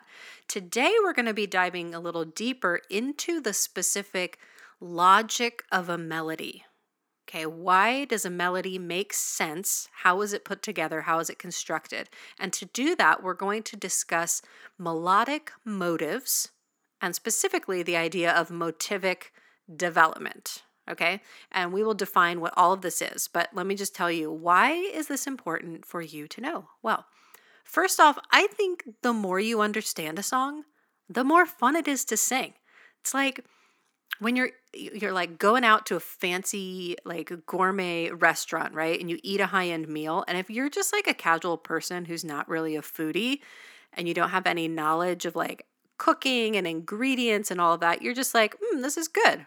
Today, we're going to be diving a little deeper into the specific logic of a melody okay why does a melody make sense how is it put together how is it constructed and to do that we're going to discuss melodic motives and specifically the idea of motivic development okay and we will define what all of this is but let me just tell you why is this important for you to know well first off i think the more you understand a song the more fun it is to sing it's like when you're you're like going out to a fancy like gourmet restaurant right and you eat a high-end meal and if you're just like a casual person who's not really a foodie and you don't have any knowledge of like cooking and ingredients and all of that you're just like mm, this is good